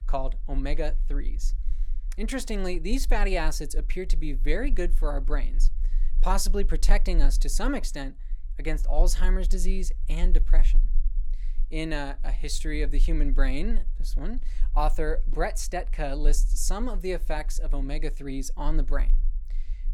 called omega 3s. Interestingly, these fatty acids appear to be very good for our brains, possibly protecting us to some extent against Alzheimer's disease and depression. In uh, A History of the Human Brain, this one, author Brett Stetka lists some of the effects of omega 3s on the brain.